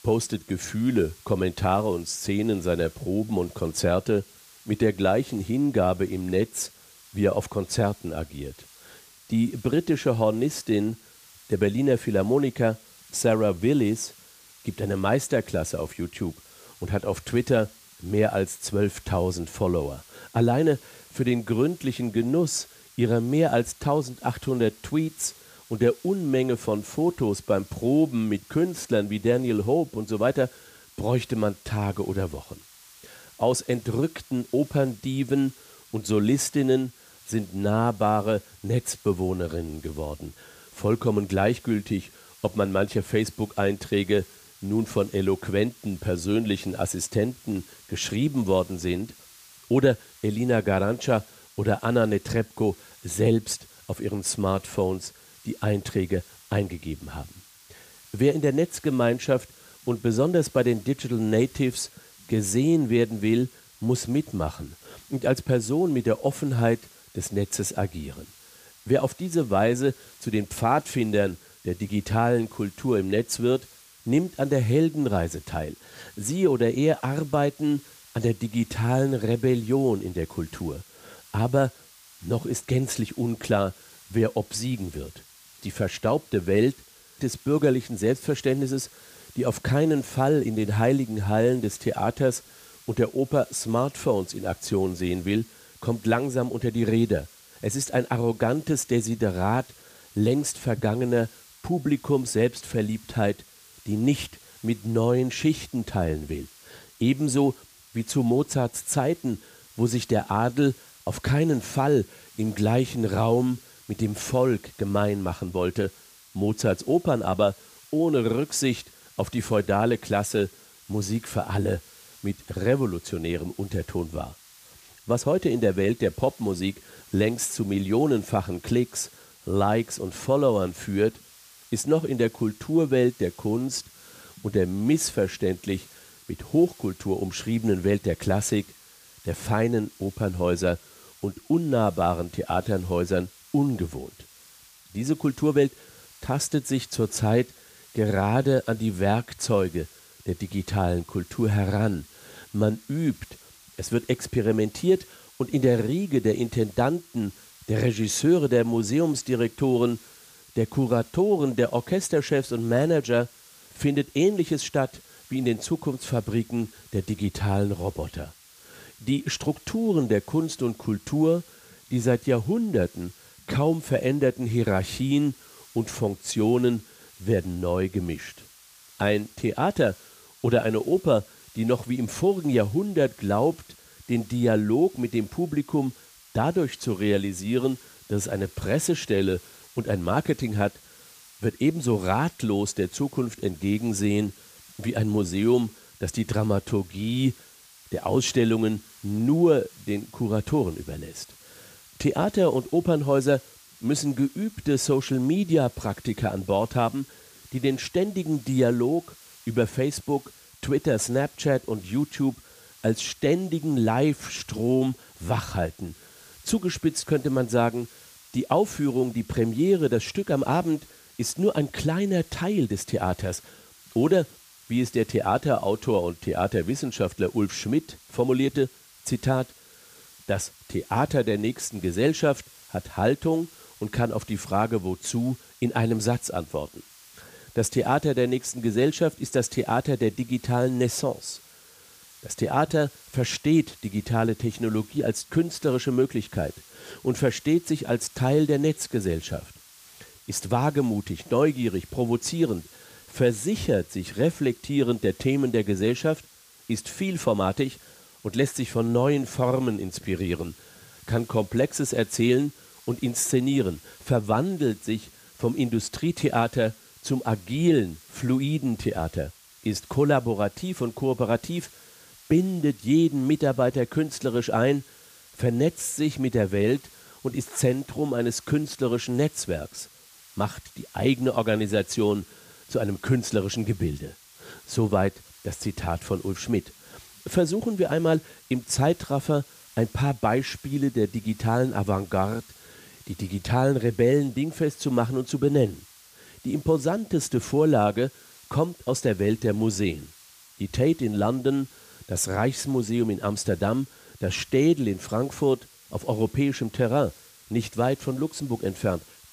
postet Gefühle, Kommentare und Szenen seiner Proben und Konzerte, mit der gleichen Hingabe im Netz, wie er auf Konzerten agiert. Die britische Hornistin der Berliner Philharmoniker Sarah Willis gibt eine Meisterklasse auf YouTube und hat auf Twitter mehr als 12.000 Follower. Alleine für den gründlichen Genuss ihrer mehr als 1.800 Tweets und der Unmenge von Fotos beim Proben mit Künstlern wie Daniel Hope und so weiter bräuchte man Tage oder Wochen aus entrückten Operndiven und Solistinnen sind nahbare Netzbewohnerinnen geworden, vollkommen gleichgültig, ob man manche Facebook-Einträge nun von eloquenten persönlichen Assistenten geschrieben worden sind oder Elina Garancha oder Anna Netrepko selbst auf ihren Smartphones die Einträge eingegeben haben. Wer in der Netzgemeinschaft und besonders bei den Digital Natives Gesehen werden will, muss mitmachen und als Person mit der Offenheit des Netzes agieren. Wer auf diese Weise zu den Pfadfindern der digitalen Kultur im Netz wird, nimmt an der Heldenreise teil. Sie oder er arbeiten an der digitalen Rebellion in der Kultur. Aber noch ist gänzlich unklar, wer obsiegen wird. Die verstaubte Welt des bürgerlichen Selbstverständnisses die auf keinen Fall in den heiligen Hallen des Theaters und der Oper Smartphones in Aktion sehen will, kommt langsam unter die Rede. Es ist ein arrogantes Desiderat längst vergangener Publikums selbstverliebtheit, die nicht mit neuen Schichten teilen will, ebenso wie zu Mozarts Zeiten, wo sich der Adel auf keinen Fall im gleichen Raum mit dem Volk gemein machen wollte, Mozarts Opern aber ohne Rücksicht auf die feudale Klasse Musik für alle mit revolutionärem Unterton war. Was heute in der Welt der Popmusik längst zu millionenfachen Klicks, Likes und Followern führt, ist noch in der Kulturwelt der Kunst und der missverständlich mit Hochkultur umschriebenen Welt der Klassik, der feinen Opernhäuser und unnahbaren Theaterhäusern ungewohnt. Diese Kulturwelt tastet sich zurzeit gerade an die Werkzeuge der digitalen Kultur heran. Man übt, es wird experimentiert, und in der Riege der Intendanten, der Regisseure, der Museumsdirektoren, der Kuratoren, der Orchesterchefs und Manager findet ähnliches statt wie in den Zukunftsfabriken der digitalen Roboter. Die Strukturen der Kunst und Kultur, die seit Jahrhunderten kaum veränderten Hierarchien und Funktionen, werden neu gemischt. Ein Theater oder eine Oper, die noch wie im vorigen Jahrhundert glaubt, den Dialog mit dem Publikum dadurch zu realisieren, dass es eine Pressestelle und ein Marketing hat, wird ebenso ratlos der Zukunft entgegensehen wie ein Museum, das die Dramaturgie der Ausstellungen nur den Kuratoren überlässt. Theater und Opernhäuser Müssen geübte Social Media Praktiker an Bord haben, die den ständigen Dialog über Facebook, Twitter, Snapchat und YouTube als ständigen Live-Strom wachhalten. Zugespitzt könnte man sagen, die Aufführung, die Premiere, das Stück am Abend, ist nur ein kleiner Teil des Theaters. Oder, wie es der Theaterautor und Theaterwissenschaftler Ulf Schmidt formulierte, Zitat, das Theater der nächsten Gesellschaft hat Haltung und kann auf die Frage wozu in einem Satz antworten. Das Theater der nächsten Gesellschaft ist das Theater der digitalen Naissance. Das Theater versteht digitale Technologie als künstlerische Möglichkeit und versteht sich als Teil der Netzgesellschaft, ist wagemutig, neugierig, provozierend, versichert sich reflektierend der Themen der Gesellschaft, ist vielformatig und lässt sich von neuen Formen inspirieren, kann Komplexes erzählen und inszenieren, verwandelt sich vom Industrietheater zum agilen, fluiden Theater, ist kollaborativ und kooperativ, bindet jeden Mitarbeiter künstlerisch ein, vernetzt sich mit der Welt und ist Zentrum eines künstlerischen Netzwerks, macht die eigene Organisation zu einem künstlerischen Gebilde. Soweit das Zitat von Ulf Schmidt. Versuchen wir einmal im Zeitraffer, ein paar Beispiele der digitalen Avantgarde, die digitalen Rebellen dingfest zu machen und zu benennen. Die imposanteste Vorlage kommt aus der Welt der Museen. Die Tate in London, das Reichsmuseum in Amsterdam, das Städel in Frankfurt, auf europäischem Terrain, nicht weit von Luxemburg entfernt,